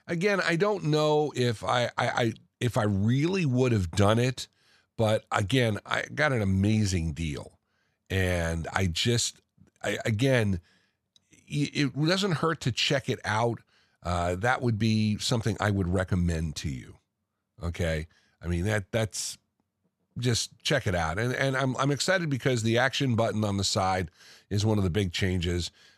again i don't know if i i, I if i really would have done it but again i got an amazing deal and i just I, again it, it doesn't hurt to check it out uh that would be something i would recommend to you okay i mean that, that's just check it out and, and I'm, I'm excited because the action button on the side is one of the big changes